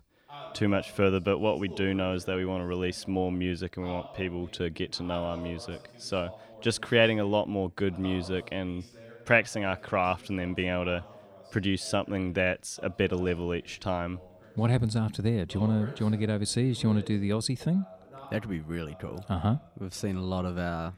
too much further. But what we do know is that we want to release more music and we want people to get to know our music. So just creating a lot more good music and practicing our craft and then being able to produce something that's a better level each time. What happens after there? Do you want to do you want to get overseas? Do you want to do the Aussie thing? That could be really cool. Uh uh-huh. We've seen a lot of our